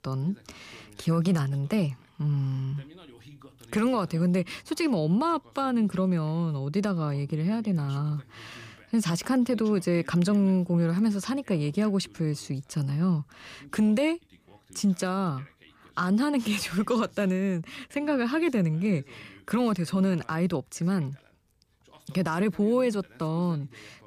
기억이 나는데 음 그런 것 같아요. 근데 솔직히 뭐 엄마 아빠는 그러면 어디다가 얘기를 해야 되나? 그냥 자식한테도 이제 감정 공유를 하면서 사니까 얘기하고 싶을 수 있잖아요. 근데 진짜 안 하는 게 좋을 것 같다는 생각을 하게 되는 게 그런 것 같아요. 저는 아이도 없지만 이게 나를 보호해 줬던